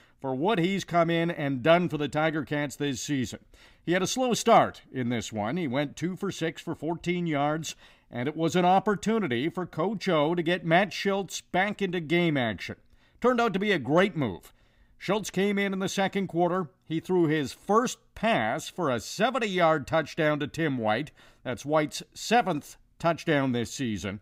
for what he's come in and done for the Tiger Cats this season. He had a slow start in this one. He went two for six for 14 yards, and it was an opportunity for Coach O to get Matt Schiltz back into game action. Turned out to be a great move. Schultz came in in the second quarter. He threw his first pass for a 70 yard touchdown to Tim White. That's White's seventh touchdown this season.